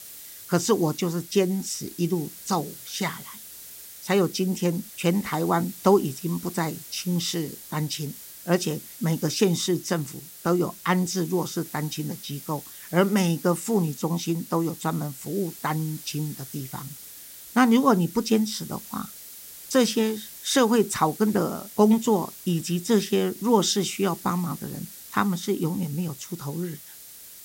。可是我就是坚持一路走下来，才有今天。全台湾都已经不再轻视单亲，而且每个县市政府都有安置弱势单亲的机构，而每个妇女中心都有专门服务单亲的地方。那如果你不坚持的话，这些社会草根的工作以及这些弱势需要帮忙的人，他们是永远没有出头日的